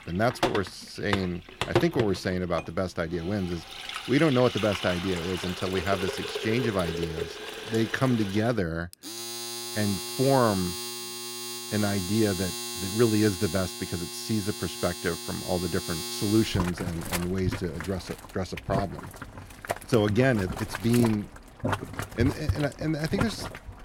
And that's what we're saying. I think what we're saying about the best idea wins is we don't know what the best idea is until we have this exchange of ideas. They come together and form an idea that, that really is the best because it sees the perspective from all the different solutions and, and ways to address a, address a problem. So again, it, it's being and and and I think there's